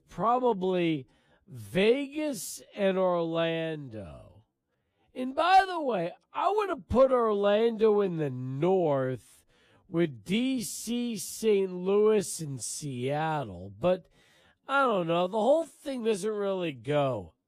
probably Vegas and Orlando. And by the way, I would have put Orlando in the north with DC, St. Louis, and Seattle, but I don't know. The whole thing doesn't really go.